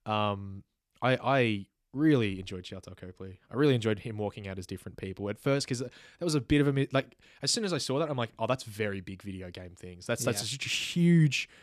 um, I, I really enjoyed Chia-Tao Copley I really enjoyed him walking out as different people at first because that was a bit of a like as soon as I saw that I'm like oh that's very big video game things that's yeah. that's such a huge